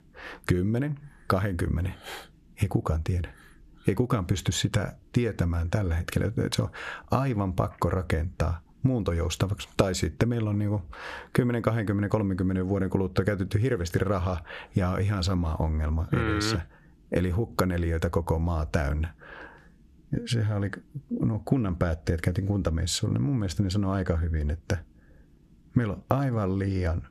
Kymmenen? 20 Ei kukaan tiedä. Ei kukaan pysty sitä tietämään tällä hetkellä, että se on aivan pakko rakentaa muuntojoustavaksi. Tai sitten meillä on niin 10, 20, 30 vuoden kuluttua käytetty hirveästi rahaa ja on ihan sama ongelma edessä. Mm. Eli hukkanelijoita koko maa täynnä. Sehän oli kunnan päättäjät käytiin kuntamessuun. Niin mun mielestä ne sanoo aika hyvin, että meillä on aivan liian